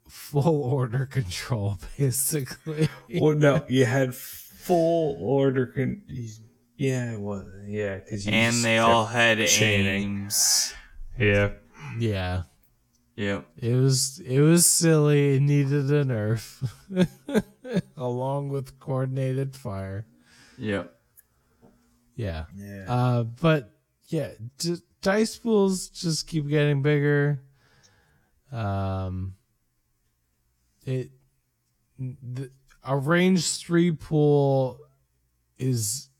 full order control, basically. Well no, you had full order con- Yeah, it well, was yeah, because and they all had aims. Yeah. Yeah. Yep. Yeah. Yeah. It was it was silly, it needed a nerf. Along with coordinated fire. Yep. Yeah. yeah. Uh but yeah, d- dice pools just keep getting bigger. Um it th- a range three pool. Is